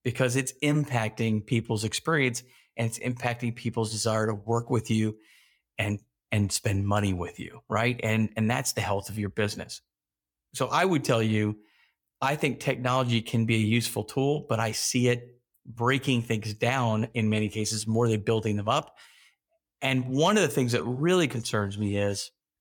because it's impacting people's experience and it's impacting people's desire to work with you and and spend money with you right and and that's the health of your business so i would tell you i think technology can be a useful tool but i see it breaking things down in many cases more than building them up and one of the things that really concerns me is